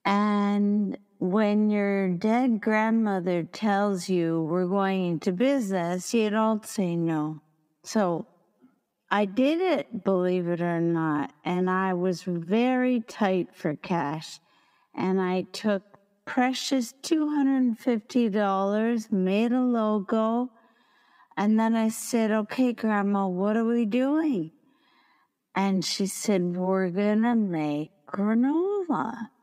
And when your dead grandmother tells you we're going into business, you don't say no. So I did it, believe it or not. And I was very tight for cash. And I took precious $250, made a logo. And then I said, Okay, grandma, what are we doing? and she said we're going to make granola